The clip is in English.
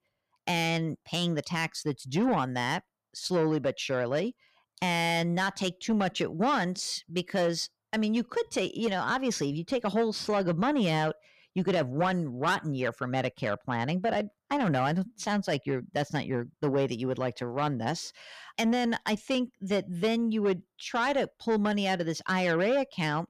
and paying the tax that's due on that slowly but surely, and not take too much at once because I mean you could take you know obviously if you take a whole slug of money out, you could have one rotten year for Medicare planning, but I'd I don't know. It sounds like you that's not your the way that you would like to run this. And then I think that then you would try to pull money out of this IRA account